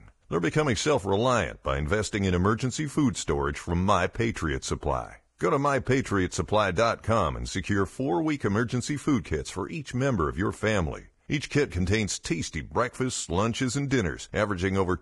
They're becoming self reliant by investing in emergency food storage from My Patriot Supply. Go to MyPatriotsupply.com and secure four week emergency food kits for each member of your family. Each kit contains tasty breakfasts, lunches, and dinners, averaging over